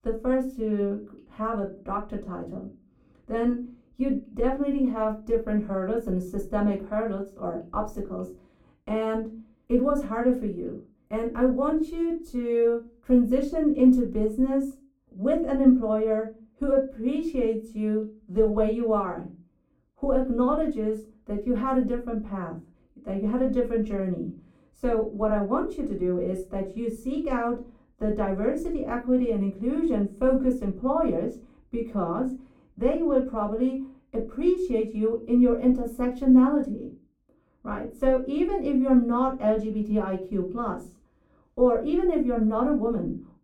the first to have a doctor title, then you definitely have different hurdles and systemic hurdles or obstacles. And it was harder for you. And I want you to transition into business with an employer who appreciates you the way you are, who acknowledges that you had a different path, that you had a different journey. So, what I want you to do is that you seek out the diversity, equity, and inclusion focused employers because they will probably appreciate you in your intersectionality right so even if you're not lgbtiq plus or even if you're not a woman